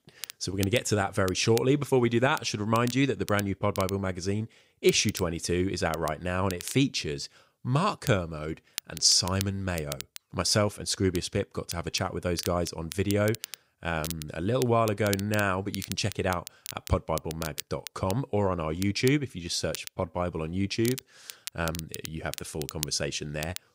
So, we're going to get to that very shortly. Before we do that, I should remind you that the brand new Pod Bible Magazine, issue 22, is out right now and it features Mark Kermode and Simon Mayo. Myself and Scroobius Pip got to have a chat with those guys on video um, a little while ago now, but you can check it out at podbiblemag.com or on our YouTube. If you just search Pod Bible on YouTube, um, you have the full conversation there.